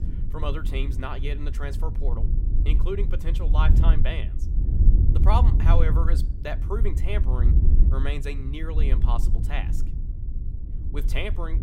from other teams not yet in the transfer portal including potential lifetime bans the problem however is that proving tampering remains a nearly impossible task with tampering